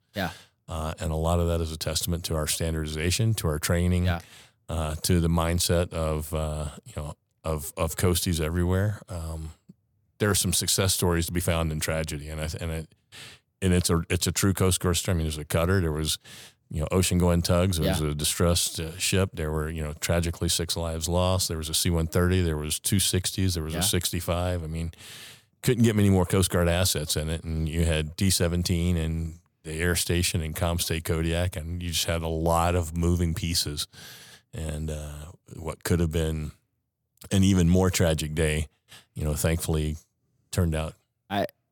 Yeah. Uh, and a lot of that is a testament to our standardization, to our training, yeah. uh, to the mindset of, uh, you know, of, of Coasties everywhere. Um, there are some success stories to be found in tragedy. And I, and, it, and it's a it's a true Coast guard story. I mean, there's a cutter, there was... You know, ocean going tugs. It yeah. was a distressed uh, ship. There were, you know, tragically six lives lost. There was a C one thirty. There was two sixties. There was yeah. a sixty five. I mean, couldn't get many more Coast Guard assets in it. And you had D seventeen and the air station and Comp State Kodiak. And you just had a lot of moving pieces. And uh, what could have been an even more tragic day, you know, thankfully turned out. I